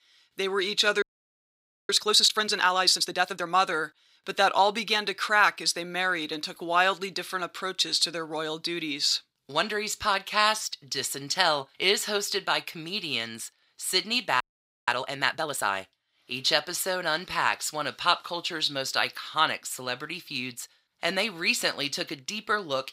They were each other's closest friends and allies since the death of their mother, but that all began to crack as they married and took wildly different approaches to their royal duties. Wondery's podcast, Disantel, is hosted by comedians Sidney Battle and Matt Belisai. Each episode unpacks one of pop culture's most iconic celebrity feuds, and they recently took a deeper look